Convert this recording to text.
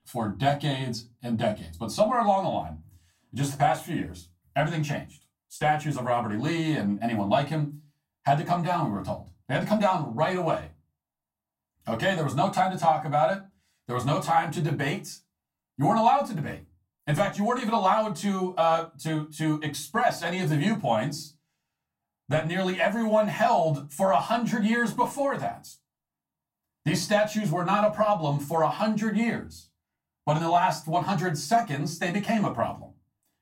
for decades and decades but somewhere along the line just the past few years everything changed Statues of Robert E. Lee and anyone like him had to come down, we were told. They had to come down right away. Okay, there was no time to talk about it. There was no time to debate. You weren't allowed to debate. In fact, you weren't even allowed to, uh, to, to express any of the viewpoints that nearly everyone held for 100 years before that. These statues were not a problem for 100 years, but in the last 100 seconds, they became a problem.